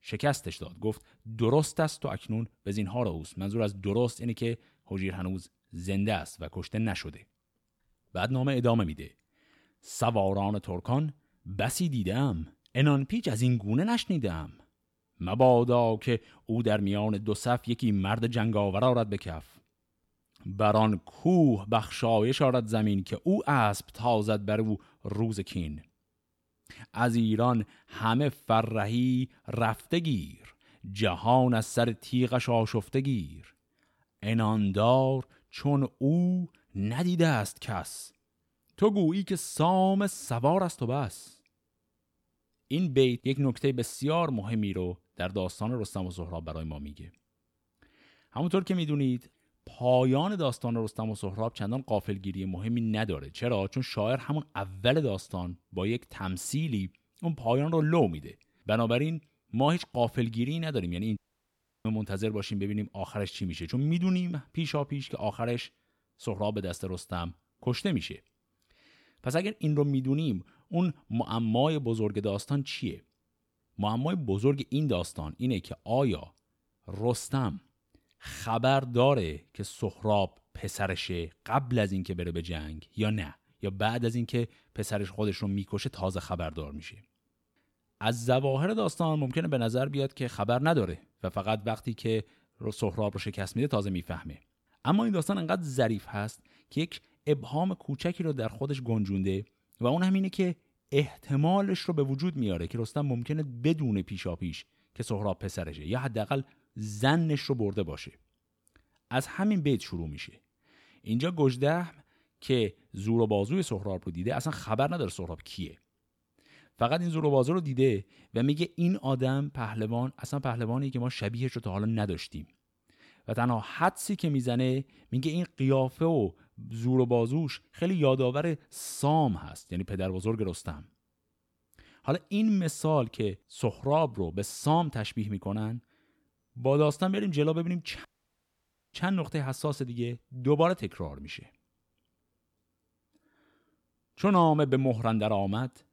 شکستش داد گفت درست است تو اکنون به زینها اوست منظور از درست اینه که حجیر هنوز زنده است و کشته نشده بعد نامه ادامه میده سواران ترکان بسی دیدم انان پیچ از این گونه نشنیدم مبادا که او در میان دو صف یکی مرد جنگ آور بکف بر آن کوه بخشایش آرد زمین که او اسب تازد بر او روز کین از ایران همه فرهی رفته گیر جهان از سر تیغش آشفته گیر اناندار چون او ندیده است کس تو گویی که سام سوار است و بس این بیت یک نکته بسیار مهمی رو در داستان رستم و سهراب برای ما میگه همونطور که میدونید پایان داستان رستم و سهراب چندان قافلگیری مهمی نداره چرا چون شاعر همون اول داستان با یک تمثیلی اون پایان رو لو میده بنابراین ما هیچ قافلگیری نداریم یعنی اینجوری همه منتظر باشیم ببینیم آخرش چی میشه چون میدونیم پیش پیش که آخرش سهراب به دست رستم کشته میشه پس اگر این رو میدونیم اون معمای بزرگ داستان چیه؟ معمای بزرگ این داستان اینه که آیا رستم خبر داره که سخراب پسرشه قبل از اینکه بره به جنگ یا نه یا بعد از اینکه پسرش خودش رو میکشه تازه خبردار میشه از زواهر داستان ممکنه به نظر بیاد که خبر نداره و فقط وقتی که سخراب رو شکست میده تازه میفهمه اما این داستان انقدر ظریف هست که یک ابهام کوچکی رو در خودش گنجونده و اون هم اینه که احتمالش رو به وجود میاره که رستم ممکنه بدون پیش پیش که سهراب پسرشه یا حداقل زنش رو برده باشه از همین بیت شروع میشه اینجا گجده که زور و بازوی سهراب رو دیده اصلا خبر نداره سهراب کیه فقط این زور و بازو رو دیده و میگه این آدم پهلوان اصلا پهلوانی که ما شبیهش رو تا حالا نداشتیم و تنها حدسی که میزنه میگه این قیافه و زور و بازوش خیلی یادآور سام هست یعنی پدر بزرگ رستم حالا این مثال که سخراب رو به سام تشبیه میکنن با داستان بریم جلو ببینیم چند چند نقطه حساس دیگه دوباره تکرار میشه چون نامه به مهرندر آمد